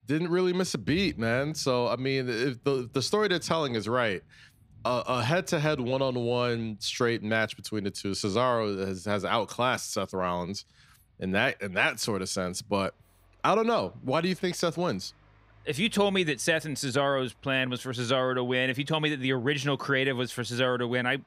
didn't really miss a beat, man. So, I mean, if the, the story they're telling is right. A, a head-to-head, one-on-one, straight match between the two. Cesaro has, has outclassed Seth Rollins in that in that sort of sense, but I don't know. Why do you think Seth wins? If you told me that Seth and Cesaro's plan was for Cesaro to win, if you told me that the original creative was for Cesaro to win, I